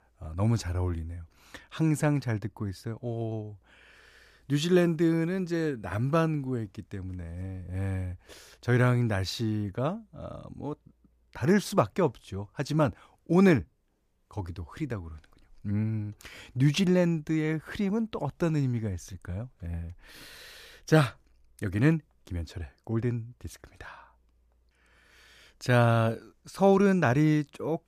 너무 잘 어울리네요. 항상 잘 듣고 있어요. 오, 뉴질랜드는 이제 남반구에 있기 때문에, 예, 저희랑 날씨가 뭐, 다를 수밖에 없죠. 하지만 오늘, 거기도 흐리다고 그러는군요. 음, 뉴질랜드의 흐림은 또 어떤 의미가 있을까요? 예. 자, 여기는 김연철의 골든디스크입니다. 자, 서울은 날이